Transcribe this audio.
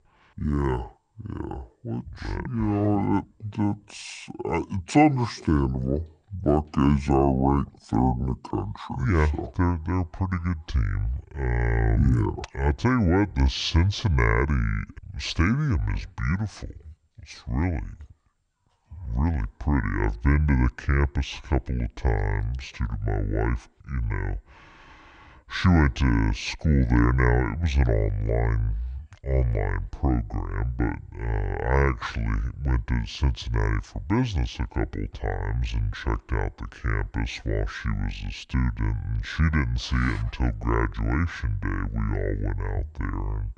yeah yeah which but, you know that, that's it's understandable buckeyes are ranked third in the country yeah so. they're they're a pretty good team um, Yeah. i'll tell you what the cincinnati stadium is beautiful it's really really pretty i've been to the campus a couple of times due to my wife you know she went to school there now it was an online, online program but uh, i actually went to cincinnati for business a couple times and checked out the campus while she was a student and she didn't see it until graduation day we all went out there and